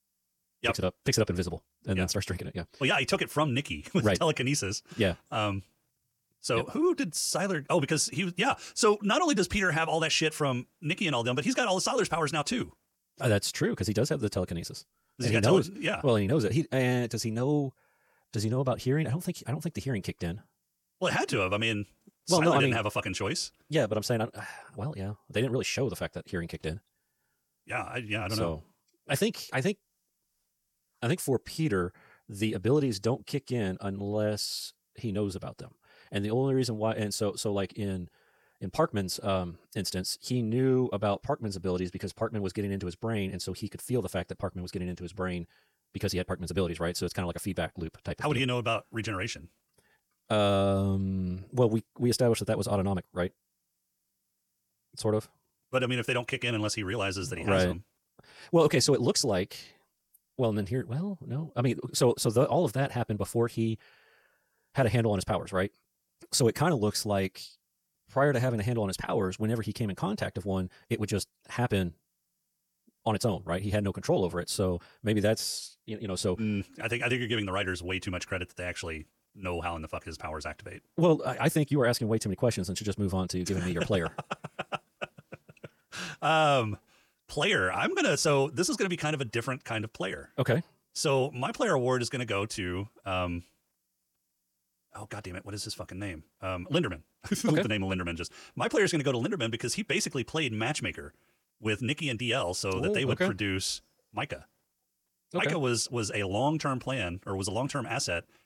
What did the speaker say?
Yeah. Picks it up, picks it up invisible and yeah. then starts drinking it. Yeah. Well, yeah, he took it from Nikki with right. telekinesis. Yeah. Yeah. Um, so yep. who did Siler? Oh, because he, was... yeah. So not only does Peter have all that shit from Nikki and all of them, but he's got all of Siler's powers now too. Uh, that's true because he does have the telekinesis. Does he got he tele- knows, yeah. Well, and he knows it. He and uh, does he know? Does he know about hearing? I don't think. I don't think the hearing kicked in. Well, it had to have. I mean, well, no, I didn't mean, have a fucking choice. Yeah, but I'm saying, I well, yeah they didn't really show the fact that hearing kicked in yeah i yeah i don't so, know i think i think i think for peter the abilities don't kick in unless he knows about them and the only reason why and so so like in in parkman's um Instance, he knew about Parkman's abilities because Parkman was getting into his brain, and so he could feel the fact that Parkman was getting into his brain because he had Parkman's abilities. Right, so it's kind of like a feedback loop type. of thing. How would he know about regeneration? Um. Well, we we established that that was autonomic, right? Sort of, but I mean, if they don't kick in unless he realizes that he has right. them. Well, okay, so it looks like well, and then here, well, no. I mean, so so the all of that happened before he had a handle on his powers, right? So it kind of looks like prior to having a handle on his powers, whenever he came in contact of one, it would just happen on its own, right? He had no control over it. So maybe that's you, you know so mm, i think i think you're giving the writers way too much credit that they actually know how in the fuck his powers activate well i, I think you are asking way too many questions and should just move on to giving me your player um player i'm gonna so this is gonna be kind of a different kind of player okay so my player award is gonna go to um Oh goddamn it! What is his fucking name? Um, Linderman. the name of Linderman. Just my player is going to go to Linderman because he basically played matchmaker with Nikki and DL so Ooh, that they would okay. produce Micah. Okay. Micah was was a long term plan or was a long term asset